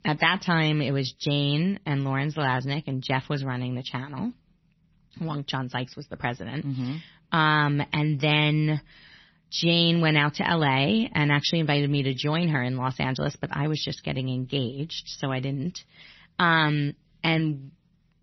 at that time it was jane and lauren zelaznik and jeff was running the channel along john sykes was the president mm-hmm. um, and then Jane went out to LA and actually invited me to join her in Los Angeles, but I was just getting engaged, so I didn't. Um, and